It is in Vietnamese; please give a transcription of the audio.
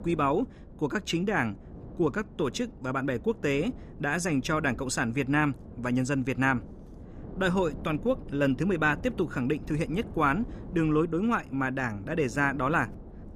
quý báu của các chính đảng, của các tổ chức và bạn bè quốc tế đã dành cho Đảng Cộng sản Việt Nam và nhân dân Việt Nam. Đại hội toàn quốc lần thứ 13 tiếp tục khẳng định thực hiện nhất quán đường lối đối ngoại mà Đảng đã đề ra đó là